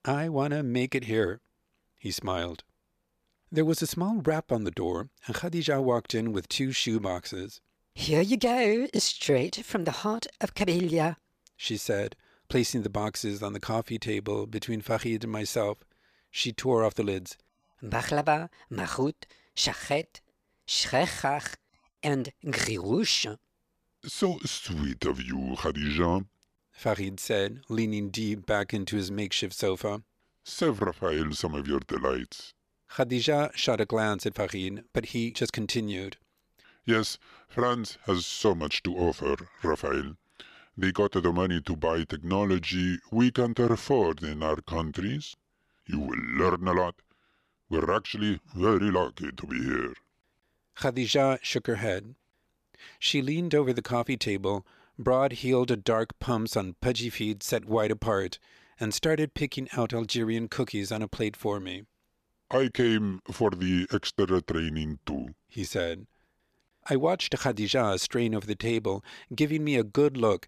I want to make it here, he smiled. There was a small rap on the door, and Khadijah walked in with two shoe boxes. Here you go, straight from the heart of Kabylia, she said, placing the boxes on the coffee table between Fahid and myself. She tore off the lids. Bakhlaba, Mahout, Shachet, Shrechach, and Griouche. So sweet of you, Khadija farid said leaning deep back into his makeshift sofa serve raphael some of your delights. khadija shot a glance at farid but he just continued yes france has so much to offer raphael they got the money to buy technology we can't afford in our countries you will learn a lot we're actually very lucky to be here khadija shook her head she leaned over the coffee table broad heeled dark pumps on pudgy feet set wide apart and started picking out algerian cookies on a plate for me. i came for the extra training too he said i watched Khadija strain over the table giving me a good look